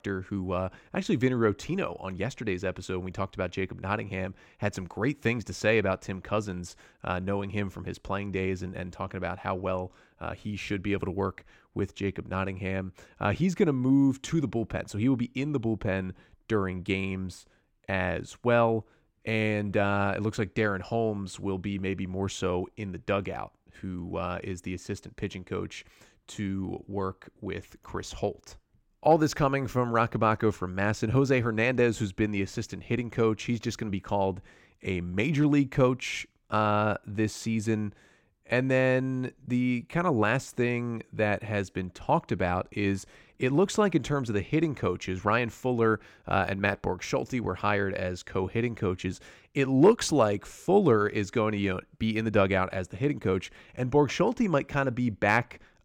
who uh, actually, Vinny Rotino on yesterday's episode, when we talked about Jacob Nottingham, had some great things to say about Tim Cousins, uh, knowing him from his playing days and, and talking about how well uh, he should be able to work with Jacob Nottingham. Uh, he's going to move to the bullpen. So he will be in the bullpen during games as well. And uh, it looks like Darren Holmes will be maybe more so in the dugout who uh, is the assistant pitching coach to work with chris holt all this coming from rakabako from mass and jose hernandez who's been the assistant hitting coach he's just going to be called a major league coach uh, this season and then the kind of last thing that has been talked about is it looks like in terms of the hitting coaches, Ryan Fuller uh, and Matt Borg-Schulte were hired as co-hitting coaches. It looks like Fuller is going to you know, be in the dugout as the hitting coach, and Borg-Schulte might kind of be back,